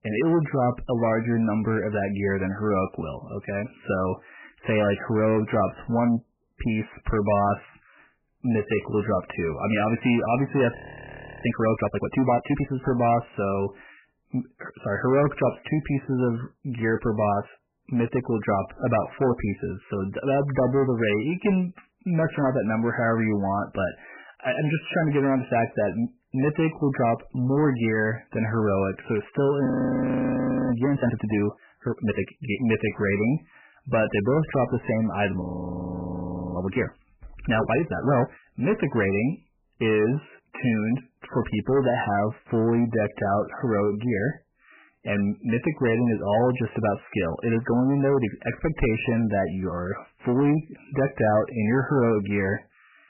and it will drop a larger number of that gear than Heroic will, okay? So, say like Heroic drops one piece per boss mythic will drop two i mean obviously obviously i think heroic drops like what two bot two pieces per boss so m- sorry heroic drops two pieces of gear per boss mythic will drop about four pieces so d- about double the rate you can f- mess around with that number however you want but I- i'm just trying to get around the fact that mythic will drop more gear than heroic so still in a gear incentive to do her mythic ge- mythic rating but they both drop the same item level gear now why is that well Mythic rating is tuned for people that have fully decked out heroic gear. And mythic rating is all just about skill. It is going in there with the expectation that you're fully decked out in your heroic gear.